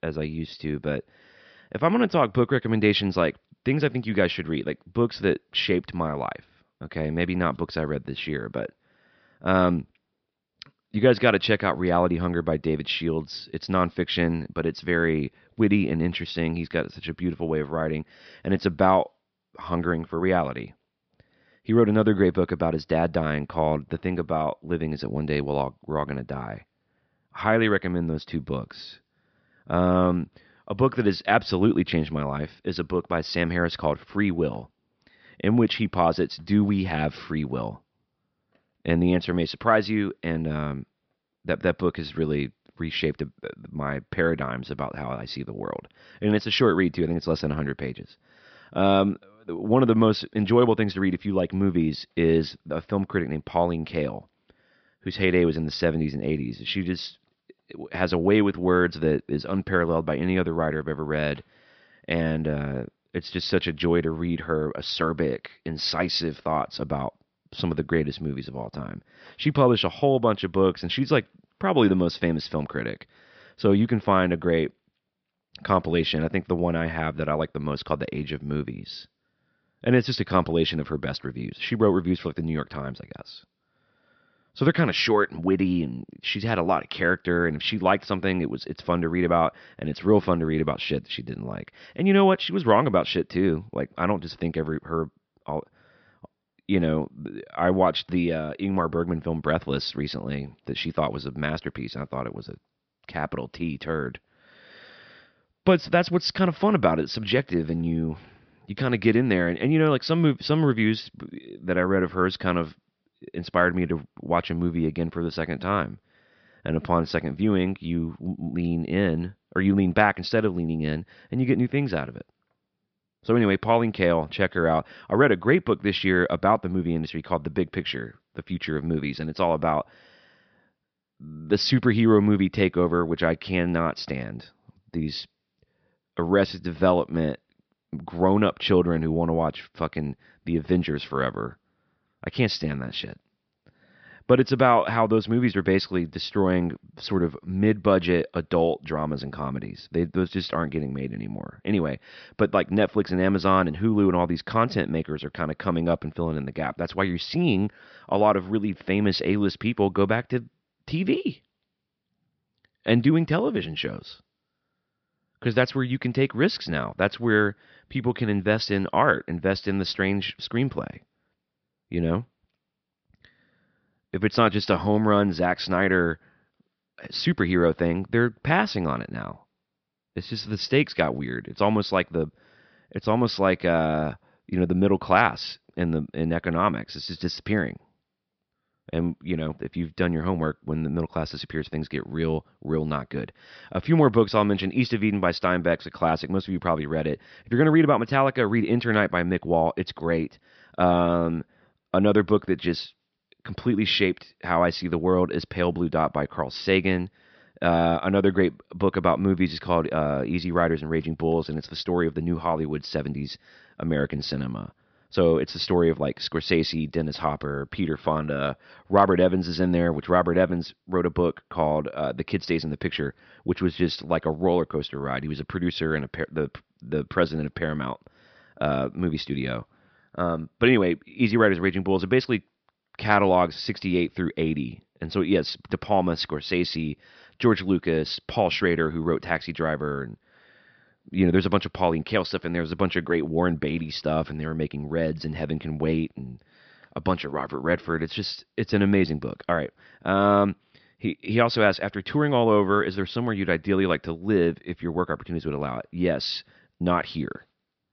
as I used to. But if I'm going to talk book recommendations, like things I think you guys should read, like books that shaped my life. Okay, maybe not books I read this year, but. Um, you guys got to check out Reality Hunger by David Shields. It's nonfiction, but it's very witty and interesting. He's got such a beautiful way of writing, and it's about hungering for reality. He wrote another great book about his dad dying called The Thing About Living Is That One Day We're All, all Going to Die. Highly recommend those two books. Um, a book that has absolutely changed my life is a book by Sam Harris called Free Will, in which he posits Do We Have Free Will? And the answer may surprise you, and um, that that book has really reshaped my paradigms about how I see the world. And it's a short read too; I think it's less than hundred pages. Um, one of the most enjoyable things to read, if you like movies, is a film critic named Pauline Kael, whose heyday was in the seventies and eighties. She just has a way with words that is unparalleled by any other writer I've ever read, and uh, it's just such a joy to read her acerbic, incisive thoughts about some of the greatest movies of all time. She published a whole bunch of books and she's like probably the most famous film critic. So you can find a great compilation. I think the one I have that I like the most called The Age of Movies. And it's just a compilation of her best reviews. She wrote reviews for like the New York Times, I guess. So they're kind of short and witty and she's had a lot of character and if she liked something it was it's fun to read about and it's real fun to read about shit that she didn't like. And you know what? She was wrong about shit too. Like I don't just think every her all you know, I watched the uh, Ingmar Bergman film *Breathless* recently that she thought was a masterpiece, and I thought it was a capital T turd. But that's what's kind of fun about it—subjective, it's and you, you kind of get in there, and, and you know, like some some reviews that I read of hers kind of inspired me to watch a movie again for the second time. And upon second viewing, you lean in, or you lean back instead of leaning in, and you get new things out of it. So, anyway, Pauline Kale, check her out. I read a great book this year about the movie industry called The Big Picture The Future of Movies. And it's all about the superhero movie takeover, which I cannot stand. These arrested development grown up children who want to watch fucking The Avengers forever. I can't stand that shit. But it's about how those movies are basically destroying sort of mid budget adult dramas and comedies. They, those just aren't getting made anymore. Anyway, but like Netflix and Amazon and Hulu and all these content makers are kind of coming up and filling in the gap. That's why you're seeing a lot of really famous A list people go back to TV and doing television shows. Because that's where you can take risks now. That's where people can invest in art, invest in the strange screenplay, you know? If it's not just a home run Zack Snyder superhero thing, they're passing on it now. It's just the stakes got weird. It's almost like the it's almost like uh, you know, the middle class in the in economics. It's just disappearing. And, you know, if you've done your homework, when the middle class disappears, things get real, real not good. A few more books I'll mention. East of Eden by Steinbeck's a classic. Most of you probably read it. If you're going to read about Metallica, read Internight by Mick Wall, it's great. Um, another book that just Completely shaped how I see the world is "Pale Blue Dot" by Carl Sagan. Uh, another great book about movies is called uh, "Easy Riders and Raging Bulls," and it's the story of the New Hollywood '70s American cinema. So it's the story of like Scorsese, Dennis Hopper, Peter Fonda, Robert Evans is in there, which Robert Evans wrote a book called uh, "The Kid Stays in the Picture," which was just like a roller coaster ride. He was a producer and a, the the president of Paramount uh, movie studio. Um, but anyway, "Easy Riders, and Raging Bulls" are basically catalogs 68 through 80 and so yes De palma scorsese George Lucas Paul Schrader who wrote taxi driver and you know there's a bunch of Pauline kale stuff and there. there's a bunch of great Warren Beatty stuff and they were making Reds and heaven can wait and a bunch of Robert Redford it's just it's an amazing book all right um he he also asked after touring all over is there somewhere you'd ideally like to live if your work opportunities would allow it yes, not here